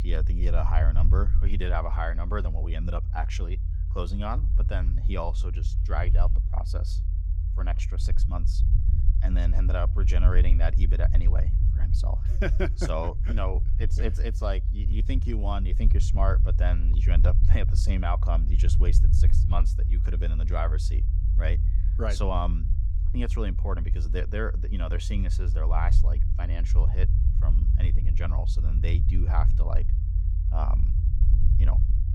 think he had a higher number or he did have a higher number than what we ended up actually closing on but then he also just dragged out the process for an extra six months. And then ended up regenerating that EBITDA anyway for himself. so you know, it's yeah. it's it's like you, you think you won, you think you're smart, but then you end up at the same outcome. You just wasted six months that you could have been in the driver's seat, right? Right. So um, I think it's really important because they're, they're you know they're seeing this as their last like financial hit from anything in general. So then they do have to like um, you know